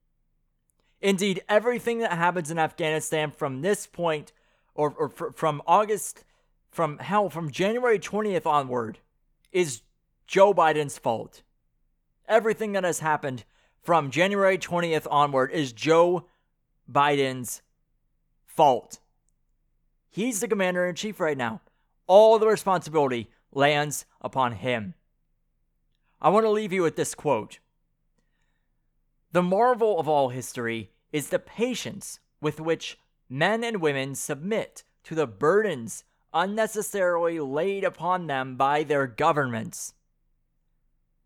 indeed, everything that happens in Afghanistan from this point or, or from August, from hell, from January 20th onward is Joe Biden's fault. Everything that has happened from January 20th onward is Joe Biden's fault. He's the commander in chief right now. All the responsibility. Lands upon him. I want to leave you with this quote. The marvel of all history is the patience with which men and women submit to the burdens unnecessarily laid upon them by their governments.